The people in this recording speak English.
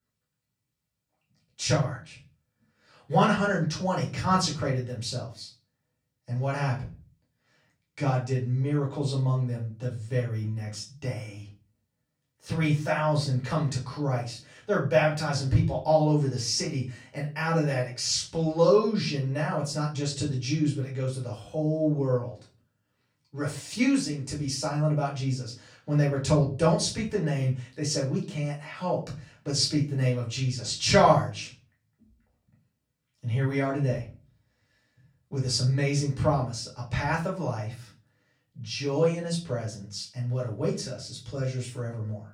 Charge 120 consecrated themselves. And what happened? God did miracles among them the very next day. 3,000 come to Christ. They're baptizing people all over the city. And out of that explosion, now it's not just to the Jews, but it goes to the whole world, refusing to be silent about Jesus. When they were told, don't speak the name, they said, we can't help but speak the name of Jesus. Charge. And here we are today. With this amazing promise, a path of life, joy in his presence, and what awaits us is pleasures forevermore.